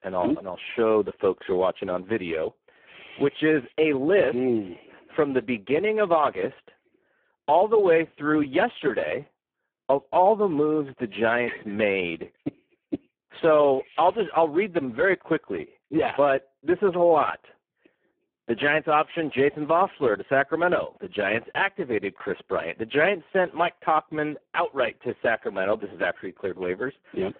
and I'll mm-hmm. and I'll show the folks who are watching on video which is a list mm. from the beginning of August all the way through yesterday of all the moves the Giants made. so I'll just I'll read them very quickly. Yeah. But this is a lot. The Giants option Jason Vossler to Sacramento. The Giants activated Chris Bryant. The Giants sent Mike Talkman outright to Sacramento. This is after he cleared waivers. Yep.